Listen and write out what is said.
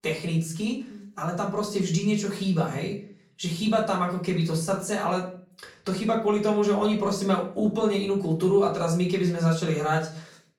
technicky, ale tam proste vždy niečo chýba, hej? Že chýba tam ako keby to srdce, ale to chýba kvôli tomu, že oni proste majú úplne inú kultúru a teraz my, keby sme začali hrať